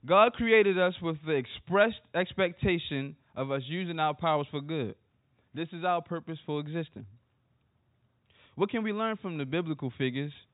God created us with the expressed expectation of us using our powers for good. This is our purpose for existing. What can we learn from the biblical figures